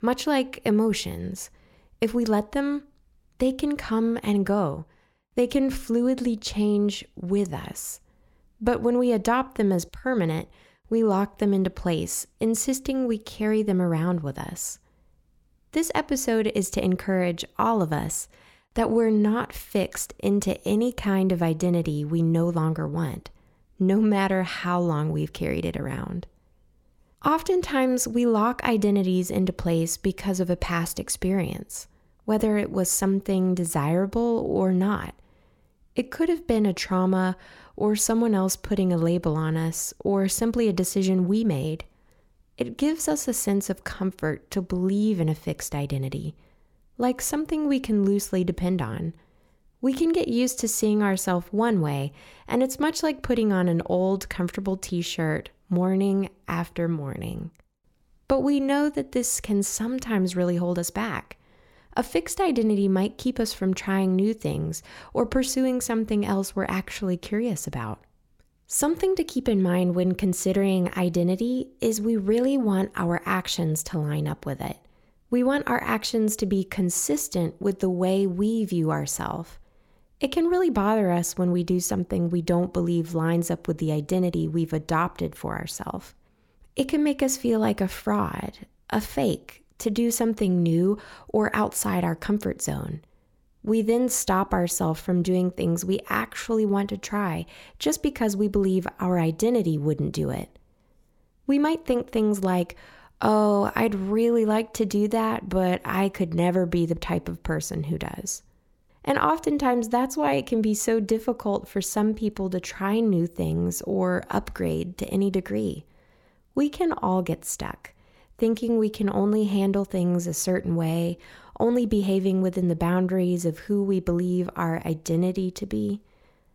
much like emotions. If we let them, they can come and go. They can fluidly change with us. But when we adopt them as permanent, we lock them into place, insisting we carry them around with us. This episode is to encourage all of us that we're not fixed into any kind of identity we no longer want, no matter how long we've carried it around. Oftentimes, we lock identities into place because of a past experience. Whether it was something desirable or not. It could have been a trauma or someone else putting a label on us or simply a decision we made. It gives us a sense of comfort to believe in a fixed identity, like something we can loosely depend on. We can get used to seeing ourselves one way, and it's much like putting on an old, comfortable t shirt morning after morning. But we know that this can sometimes really hold us back. A fixed identity might keep us from trying new things or pursuing something else we're actually curious about. Something to keep in mind when considering identity is we really want our actions to line up with it. We want our actions to be consistent with the way we view ourselves. It can really bother us when we do something we don't believe lines up with the identity we've adopted for ourselves. It can make us feel like a fraud, a fake. To do something new or outside our comfort zone. We then stop ourselves from doing things we actually want to try just because we believe our identity wouldn't do it. We might think things like, oh, I'd really like to do that, but I could never be the type of person who does. And oftentimes that's why it can be so difficult for some people to try new things or upgrade to any degree. We can all get stuck. Thinking we can only handle things a certain way, only behaving within the boundaries of who we believe our identity to be.